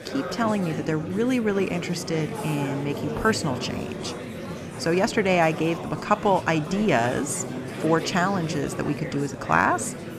keep telling me that they're really, really interested in making personal change. So, yesterday, I gave them a couple ideas for challenges that we could do as a class,